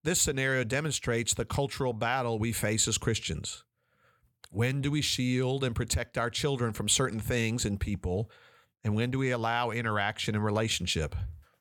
This scenario demonstrates the cultural battle we face as Christians. When do we shield and protect our children from certain things and people? And when do we allow interaction and relationship?